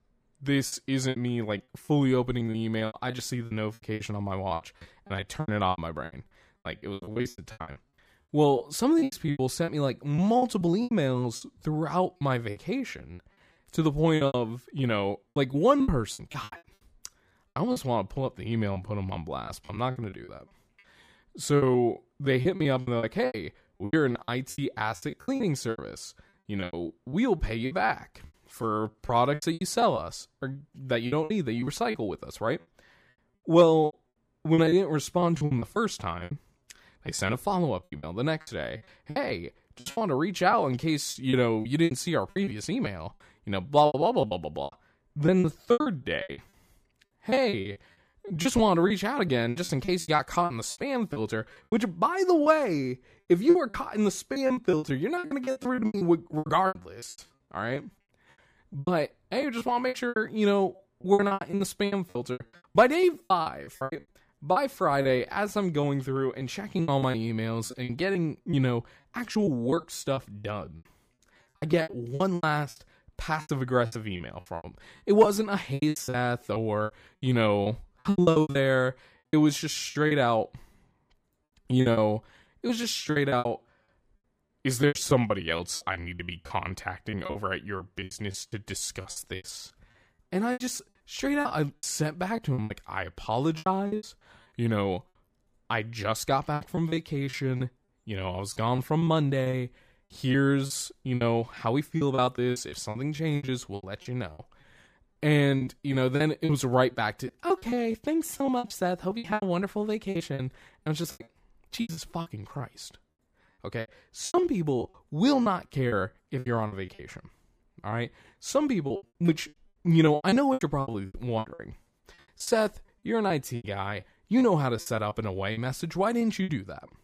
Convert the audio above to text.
this isn't me like fully opening the email i just see the notification on my watch and i turn it on my brain like it was a waste of time well some of these people sent me like multiple emails throughout my vacation to the point of you know like one person god i almost want to pull up the email and put them on blast but i'm not going to do that so they hit me up and they're like hey we're an it asset cleaning service you know we'll pay you back for products that you sell us or that you don't need that you recycle with us right well when i didn't respond to them the first time they sent a follow-up email the next day hey just want to reach out in case you know you didn't see our previous email you know blah blah blah blah blah blah, blah. then the third day hey just wanted to reach out again, just in case you got caught in the spam filter. Which, by the way, if you were caught in the spam filter, you're not going to get through to me regardless, alright? But, hey, I just want to make sure, you know, we're not in the spam filter. By day five, right? By Friday, as I'm going through and checking all my emails and getting, you know, actual work stuff done, I get one last passive-aggressive email from him. It wasn't a, hey, Seth, or, you know... Hello there. It was just straight out, you know, it was just straight out. Is there somebody else I need to be contacting over at your business to discuss this? And I just straight out, I sent back to him, like, I apologize. You know, I just got back from vacation. You know, I was gone from Monday. Here's, you know, how we feel about this. If something changes, we'll let you know. And, you know, then it was right back to, okay, thanks so much, Seth. Hope you had a wonderful vacation. And I was just like, Jesus fucking Christ. Okay. Some people will not care if you're on a vacation. All right. Some people, which, you know, I know what you're probably wondering. Seth, you're an IT guy. You know how to set up an away message. Why didn't you do that?